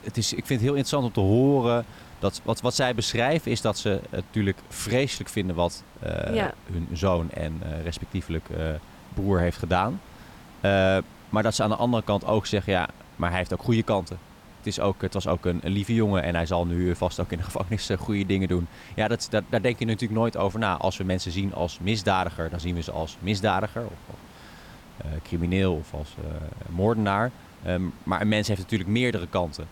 het is, ik vind het heel interessant om te horen. dat Wat, wat zij beschrijven is dat ze natuurlijk vreselijk vinden wat uh, ja. hun zoon en uh, respectievelijk uh, broer heeft gedaan. Uh, maar dat ze aan de andere kant ook zeggen, ja, maar hij heeft ook goede kanten. Het, is ook, het was ook een lieve jongen en hij zal nu vast ook in de gevangenis goede dingen doen. Ja, dat, daar, daar denk je natuurlijk nooit over na. Als we mensen zien als misdadiger, dan zien we ze als misdadiger of als uh, crimineel of als uh, moordenaar. Um, maar een mens heeft natuurlijk meerdere kanten.